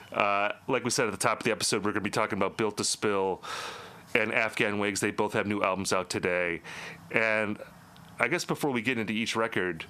Uh, like we said at the top of the episode, we're gonna be talking about built to spill and afghan wigs. They both have new albums out today. And I guess before we get into each record,